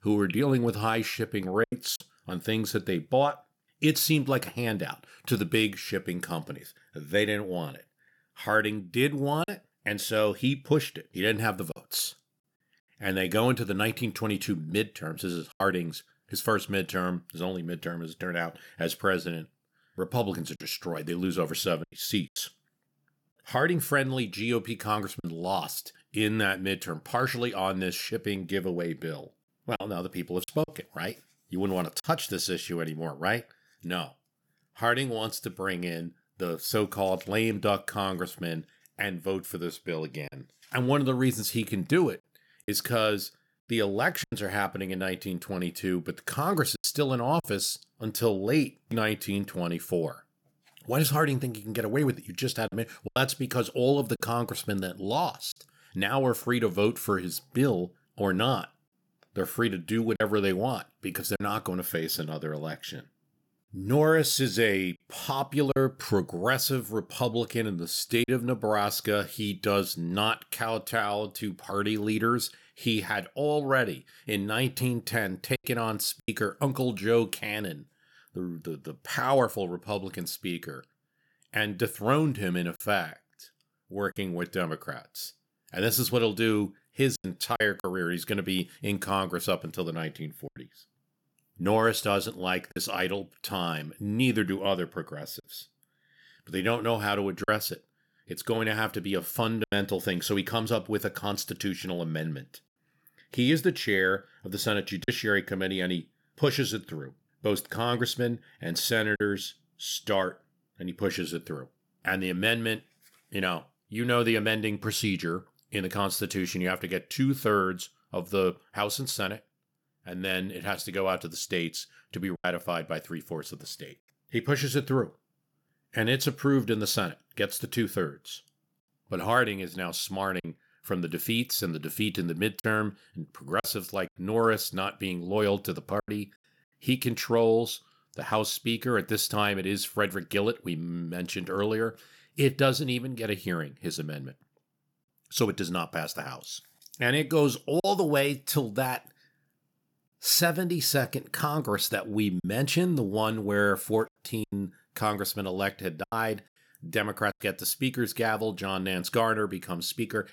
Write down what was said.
who were dealing with high shipping rates on things that they bought. It seemed like a handout to the big shipping companies. They didn't want it. Harding did want it, and so he pushed it. He didn't have the votes. And they go into the 1922 midterms. This is Harding's, his first midterm, his only midterm, as it turned out, as president. Republicans are destroyed. They lose over 70 seats. Harding-friendly GOP congressmen lost in that midterm, partially on this shipping giveaway bill. Well, now the people have spoken, right? You wouldn't want to touch this issue anymore, right? No, Harding wants to bring in the so-called lame duck congressman and vote for this bill again. And one of the reasons he can do it is because the elections are happening in 1922, but the Congress is still in office until late 1924. Why does Harding think he can get away with it? You just had a minute. well, that's because all of the congressmen that lost now are free to vote for his bill or not. They're free to do whatever they want because they're not going to face another election. Norris is a popular, progressive Republican in the state of Nebraska. He does not kowtow to party leaders. He had already, in 1910, taken on Speaker Uncle Joe Cannon, the, the, the powerful Republican Speaker, and dethroned him in effect, working with Democrats. And this is what he'll do his entire career. He's going to be in Congress up until the 1940s. Norris doesn't like this idle time. Neither do other progressives. But they don't know how to address it. It's going to have to be a fundamental thing. So he comes up with a constitutional amendment. He is the chair of the Senate Judiciary Committee and he pushes it through. Both congressmen and senators start and he pushes it through. And the amendment, you know, you know the amending procedure in the Constitution. You have to get two thirds of the House and Senate. And then it has to go out to the states to be ratified by three fourths of the state. He pushes it through, and it's approved in the Senate, gets the two thirds. But Harding is now smarting from the defeats and the defeat in the midterm, and progressives like Norris not being loyal to the party. He controls the House Speaker. At this time, it is Frederick Gillett, we mentioned earlier. It doesn't even get a hearing, his amendment. So it does not pass the House. And it goes all the way till that. 72nd Congress that we mentioned, the one where 14 congressmen elect had died. Democrats get the Speaker's gavel. John Nance Garner becomes Speaker.